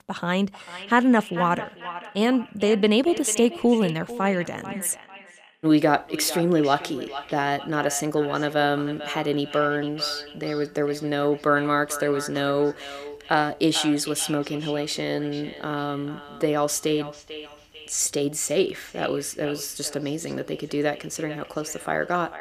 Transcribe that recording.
behind had enough water and they had been able to stay cool in their fire dens. We got extremely lucky that not a single one of them had any burns. There was there was no burn marks. There was no uh, issues with smoke inhalation. Um, they all stayed stayed safe. That was that was just amazing that they could do that considering how close the fire got.